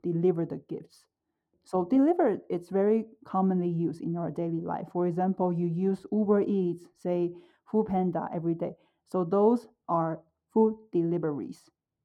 , the gifts. So, deliver, it's very commonly used in our daily life. For example, you use Uber Eats, say, Food Panda every day. So, those are food deliveries,